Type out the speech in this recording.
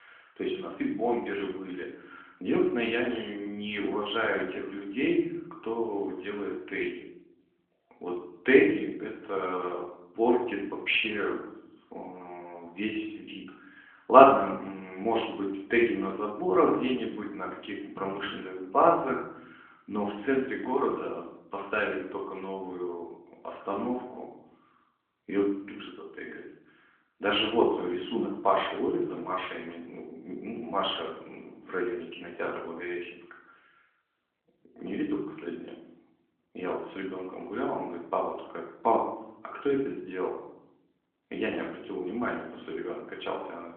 то есть у нас и бомберы были. Единственное, я не, не уважаю тех людей кто делает теги. Вот теги это портит вообще э, весь вид. Ладно, может быть, теги на заборах где-нибудь, на каких-нибудь промышленных базах, но в центре города поставили только новую остановку, и вот тут же затегали. Даже вот рисунок Паша Уриза, Маша в районе кинотеатра Благовещенская не видел последнее. Я вот с ребенком гулял, он говорит, папа такая, пап, а кто это сделал? Я не обратил внимания, просто ребенок качался, она...